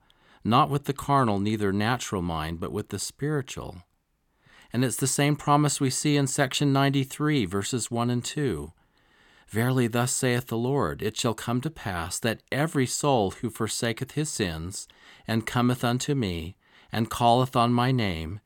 Not with the carnal, neither natural mind, but with the spiritual. And it's the same promise we see in section 93, verses 1 and 2. Verily, thus saith the Lord, it shall come to pass that every soul who forsaketh his sins, and cometh unto me, and calleth on my name,